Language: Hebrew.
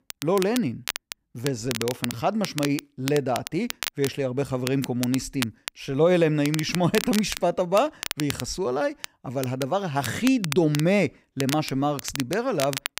לא לנין, וזה באופן חד משמעי לדעתי. ויש לי הרבה חברים קומוניסטים שלא יהיה להם נעים לשמוע את המשפט הבא, ויכעסו עליי, אבל הדבר הכי דומה למה שמרקס דיבר עליו,